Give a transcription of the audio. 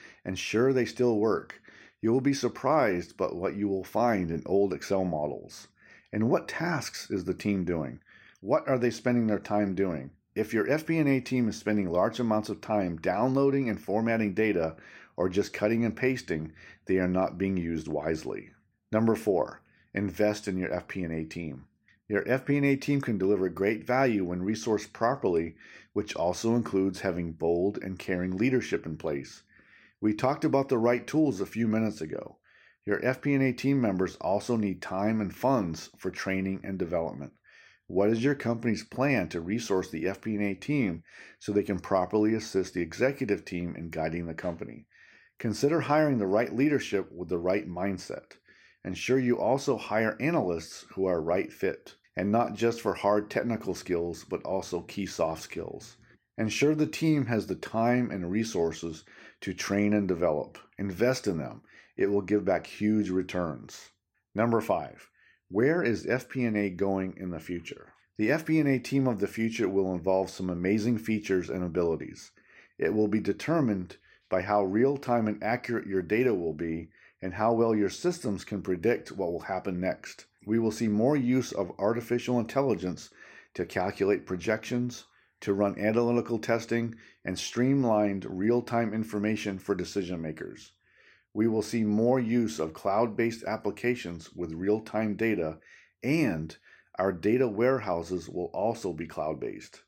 And sure they still work. You will be surprised but what you will find in old Excel models. And what tasks is the team doing? What are they spending their time doing? If your FP&A team is spending large amounts of time downloading and formatting data or just cutting and pasting, they are not being used wisely. Number four, invest in your FPNA team. Your FPNA team can deliver great value when resourced properly, which also includes having bold and caring leadership in place. We talked about the right tools a few minutes ago. Your FPNA team members also need time and funds for training and development. What is your company's plan to resource the FPA team so they can properly assist the executive team in guiding the company? Consider hiring the right leadership with the right mindset. Ensure you also hire analysts who are right fit and not just for hard technical skills, but also key soft skills. Ensure the team has the time and resources to train and develop. Invest in them, it will give back huge returns. Number five. Where is FPNA going in the future? The FPNA team of the future will involve some amazing features and abilities. It will be determined by how real-time and accurate your data will be and how well your systems can predict what will happen next. We will see more use of artificial intelligence to calculate projections, to run analytical testing and streamlined real-time information for decision makers. We will see more use of cloud based applications with real time data, and our data warehouses will also be cloud based.